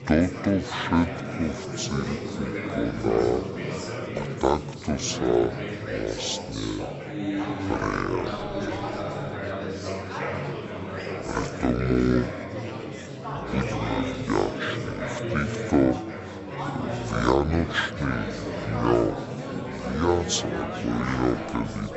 toto všetko v cirkvi koná a takto sa vlastne prejavuje. Preto mu buďme vďační. V týchto vianočných dňoch viac ako inokedy